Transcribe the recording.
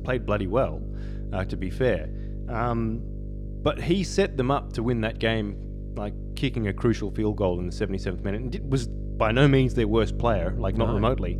played bloody well, uh, to be fair. Um, but he set them up to win that game, like kicking a crucial field goal in the seventy seventh minute, and it was by no means their worst player, like not no. remotely.